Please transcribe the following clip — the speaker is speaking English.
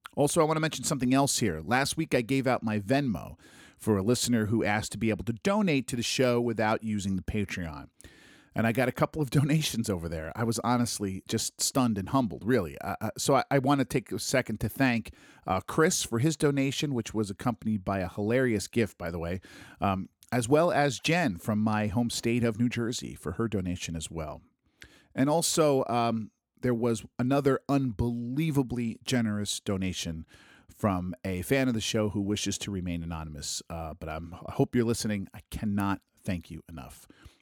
also i want to mention something else here last week i gave out my venmo for a listener who asked to be able to donate to the show without using the patreon and I got a couple of donations over there. I was honestly just stunned and humbled, really. Uh, so I, I want to take a second to thank uh, Chris for his donation, which was accompanied by a hilarious gift, by the way, um, as well as Jen from my home state of New Jersey for her donation as well. And also, um, there was another unbelievably generous donation from a fan of the show who wishes to remain anonymous. Uh, but I'm, I hope you're listening. I cannot. Thank you enough.